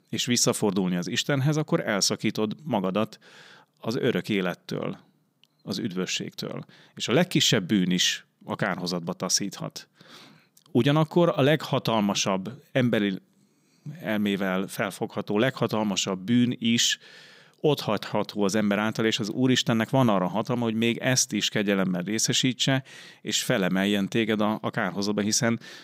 és visszafordulni az Istenhez, akkor elszakítod magadat az örök élettől, az üdvösségtől. És a legkisebb bűn is a taszíthat. Ugyanakkor a leghatalmasabb emberi Elmével felfogható, leghatalmasabb bűn is ott az ember által, és az Úristennek van arra hatalma, hogy még ezt is kegyelemmel részesítse, és felemeljen téged a, a kárhozóba, hiszen